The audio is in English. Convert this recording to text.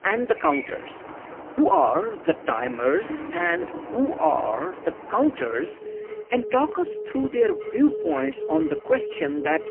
and the counters. who are the timers and who are the counters? and talk us through their viewpoints on the question that